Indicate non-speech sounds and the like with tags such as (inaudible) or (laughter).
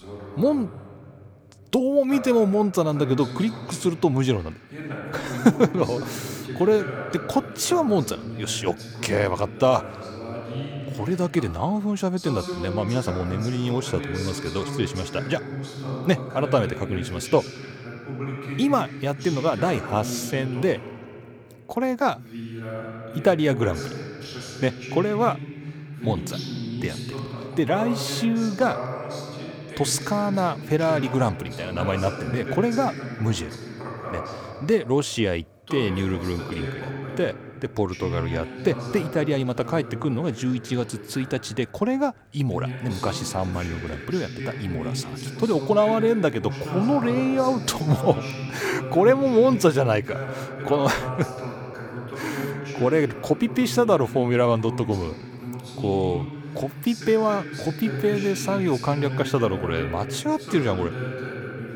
モンどう見てもモンツなんだけどクリックすると無重労なんだよね (laughs) これでこっちはモンツなんだよしオッケーわかったこれだけで何分喋ってんだってねまあ皆さんもう眠りに落ちたと思いますけど失礼しましたじゃね改めて確認しますと今やってるのが第8戦でこれがイタリアグランプリね、これはモンツァでやってると。で来週がトスカーナ・フェラーリグランプリみたいな名前になってるんで、ね、これがムジェロ、ね。でロシア行ってニュールブルンクリンクやってでポルトガルやってでイタリアにまた帰ってくるのが11月1日でこれがイモラ、ね、昔サンマリのグランプリをやってたイモラサーキットで行われるんだけどこのレイアウトも (laughs) これもモンツァじゃないか。この (laughs) これコピペしただろフォーミュラドットコムこうコピペはコピペで作業を簡略化しただろこれ間違ってるじゃんこれ